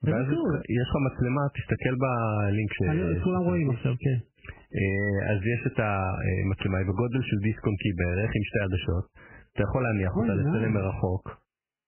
ואז יש, cool. לך, יש לך מצלמה תסתכל בלינק ש- אני ש- כולם שסעתי. רואים עכשיו כן אז יש את המצלמה היא בגודל של דיסק און קיבר ערך עם שתי עדשות אתה יכול להניח Oi, אותה nice. לצלם מרחוק.